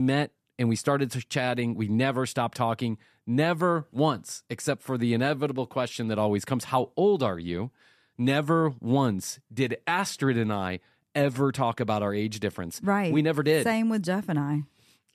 met and we started chatting, we never stopped talking, never once, except for the inevitable question that always comes, "How old are you?" Never once did Astrid and I ever talk about our age difference. Right. We never did. Same with Jeff and I.